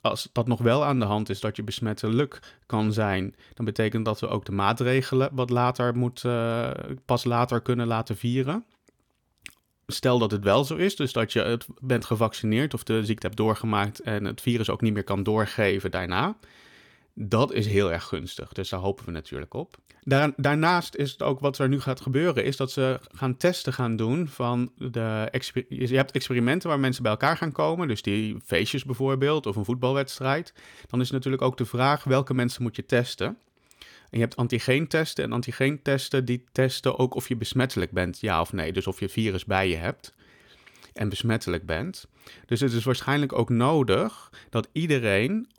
als dat nog wel aan de hand is, dat je besmettelijk kan zijn, dan betekent dat we ook de maatregelen wat later moet, uh, pas later kunnen laten vieren stel dat het wel zo is dus dat je het bent gevaccineerd of de ziekte hebt doorgemaakt en het virus ook niet meer kan doorgeven daarna dat is heel erg gunstig dus daar hopen we natuurlijk op daarnaast is het ook wat er nu gaat gebeuren is dat ze gaan testen gaan doen van de exper- je hebt experimenten waar mensen bij elkaar gaan komen dus die feestjes bijvoorbeeld of een voetbalwedstrijd dan is natuurlijk ook de vraag welke mensen moet je testen en je hebt antigene-testen en antigeentesten testen die testen ook of je besmettelijk bent, ja of nee. Dus of je virus bij je hebt en besmettelijk bent. Dus het is waarschijnlijk ook nodig dat iedereen,